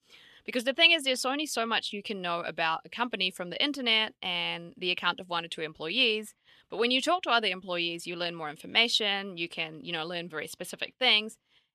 Because the thing is, there's only so much you can know about a company from the internet and the account of one or two employees. But when you talk to other employees, you learn more information. You can, you know, learn very specific things,